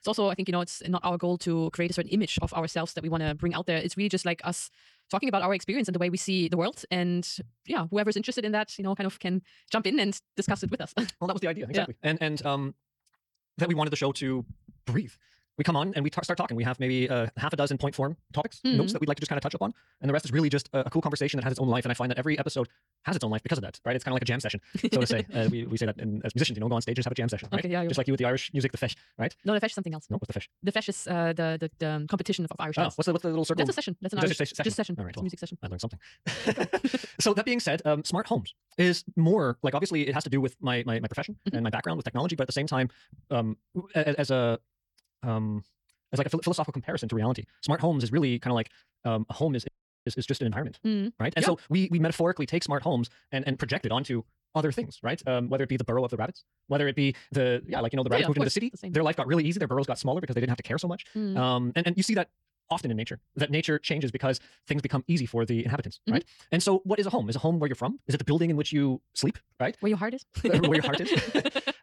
it's also i think you know it's not our goal to create a certain image of ourselves that we want to bring out there it's really just like us talking about our experience and the way we see the world and yeah whoever's interested in that you know kind of can jump in and discuss it with us well that was the idea exactly yeah. and and um that we wanted the show to breathe we come on and we ta- start talking we have maybe a uh, half a dozen point form topics hmm. notes that we'd like to just kind of touch up upon and the rest is really just a, a cool conversation that has its own life and i find that every episode has its own life because of that right it's kind of like a jam session so to say uh, we we say that in, as musicians you know go on stage and just have a jam session right okay, yeah, just okay. like you with the irish music the fesh right no the fesh is something else no what's the fesh the fesh is uh the the, the um, competition of, of irish oh, dance oh what's the what's the little circle that's a session that's an he irish se- session just session all right well, it's a music session i learned something so that being said um smart homes is more like obviously it has to do with my my my profession mm-hmm. and my background with technology, but at the same time, um, as, as a um, as like a philosophical comparison to reality, smart homes is really kind of like um, a home is is is just an environment, mm. right? And yeah. so we we metaphorically take smart homes and and project it onto. Other things, right? Um, whether it be the burrow of the rabbits, whether it be the yeah, like you know the rabbits yeah, yeah, moved into course. the city, the same. their life got really easy. Their burrows got smaller because they didn't have to care so much. Mm. Um, and and you see that often in nature. That nature changes because things become easy for the inhabitants, mm-hmm. right? And so, what is a home? Is a home where you're from? Is it the building in which you sleep? Right, where your heart is, where your heart is, and,